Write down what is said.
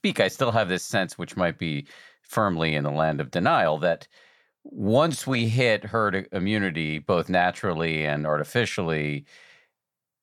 I still have this sense, which might be firmly in the land of denial, that once we hit herd immunity, both naturally and artificially,